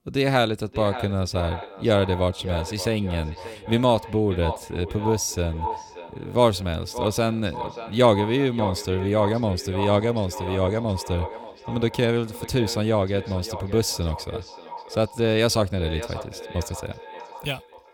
Och det är härligt att bara kunna så här, göra det vart som helst. I sängen, vid matbordet, på bussen, var som helst. Och sen eh, jagar vi ju monster, vi jagar monster, vi jagar monster, vi jagar monster. Ja men då kan jag väl för tusan jaga ett monster på bussen också. Så att, eh, jag saknar det lite faktiskt, måste jag säga. ja yeah.